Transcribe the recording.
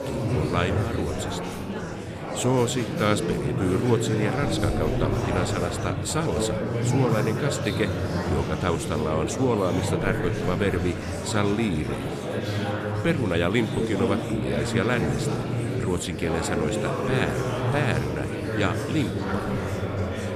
on lainaa ruotsista. Soosi taas perityy ruotsin ja ranskan kautta latinan sanasta salsa, suolainen kastike, jonka taustalla on suolaamista tarkoittava verbi salliire. Peruna ja limppukin ovat tuliaisia lännestä, ruotsin kielen sanoista pääron, päärynä ja limppu.